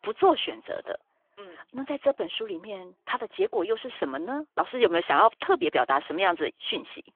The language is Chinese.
不做选择的。嗯，那在这本书里面，它的结果又是什么呢？老师有没有想要特别表达什么样子的讯息？